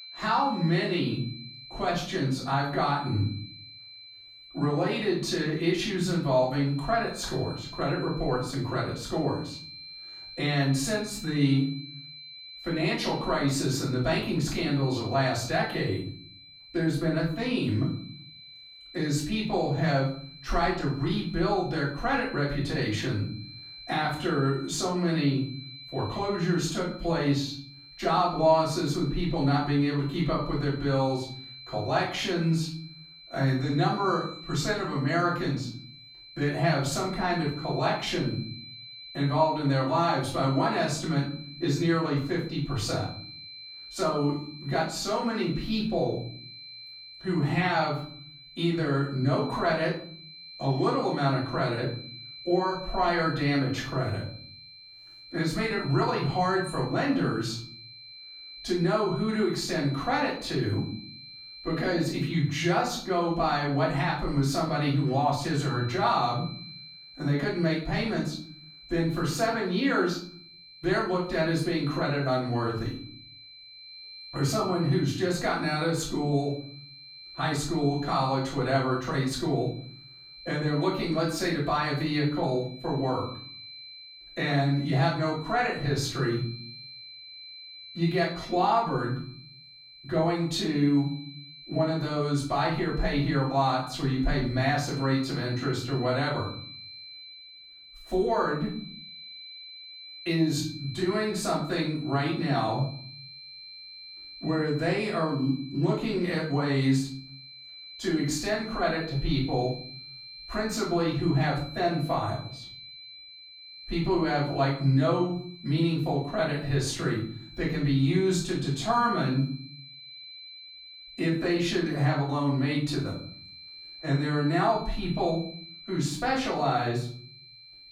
how many questions i've gotten related to issues involving credit scores credit reports and credit scores and since the financial crisis and the banking scandals of last decade there's been a theme is people have tried to rebuild their credit reputation after so many foreclosures took place job losses with people not being able to keep up with their bills collections, I and mean, the number percent of Americans that have some kind of collection involved in their lives, by one estimate is nearly 50%. So you've got so many people who have either no credit, a little amount of credit, or prior damage credit. And it's made it really hard for lenders to know who to extend credit to, because if you just go by what happened with somebody who lost his or her job and they couldn't make payments, then for seven years they're looked at as being credit unworthy. Or someone who's just gotten out of school, high school, college, whatever, trade school, and they're looking, let's say, to buy a vehicle for work and you have no credit history, you get clobbered going to, one of those buy here, pay here lots where you pay massive rates of interest or whatever. Ford is doing something right now where they are looking at ways to extend credit to people, principally who have thin files, people who have like no meaningful credit history that can be used to determine if they should have a loan made to them and there are now people who specialize